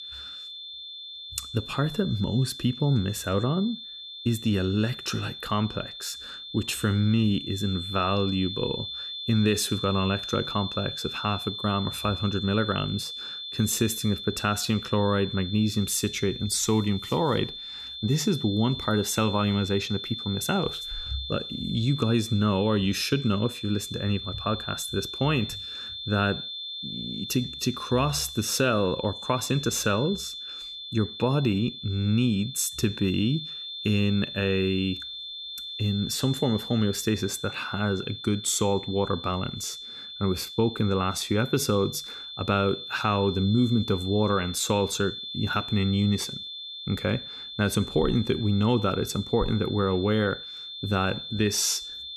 The part that most people miss out on is the electrolyte complex which for me is invaluable in this we've got an electrolyte complex of half a gram or 500 milligrams consisting of potassium chloride magnesium citrate and sodium chloride this is the one part of cell volumization that people miss out but you guys know or you should know if you've listened to any of my podcasts to this point that to, to cross the cell or cross into cells your body needs to be in a in some form of homeostasis that has a good salt water balance. And we spoke in the last few episodes about how the movement of water and salts are you happen in unison. Okay. Now it's important that we know that. It's important that we're aware that this